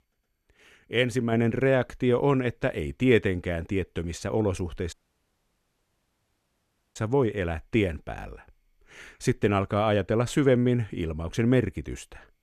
reaktio on, että ei tietenkään tiettömissä olosuhteissa voi elää tien päällä. Sitten alkaa ajatella syvemmin ilmauksen merkitystä.